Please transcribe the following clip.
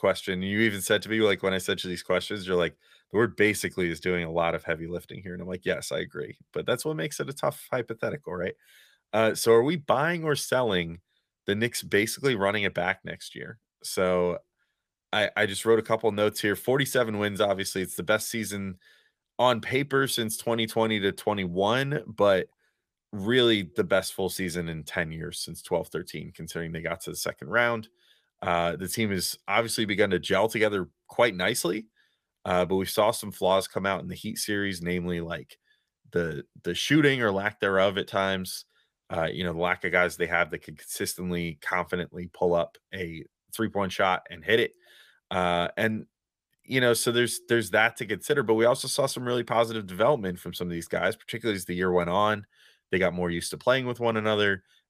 You even said to me, like when I said to these questions, you're like the word basically is doing a lot of heavy lifting here, and I'm like, yes, I agree. But that's what makes it a tough hypothetical, right? Uh, So, are we buying or selling the Knicks? Basically, running it back next year. So, I I just wrote a couple notes here. Forty-seven wins, obviously, it's the best season. On paper, since twenty twenty to twenty one, but really the best full season in ten years since twelve thirteen. Considering they got to the second round, uh, the team has obviously begun to gel together quite nicely. Uh, but we saw some flaws come out in the Heat series, namely like the the shooting or lack thereof at times. Uh, you know, the lack of guys they have that can consistently, confidently pull up a three point shot and hit it, uh, and. You know so there's there's that to consider, but we also saw some really positive development from some of these guys, particularly as the year went on. They got more used to playing with one another.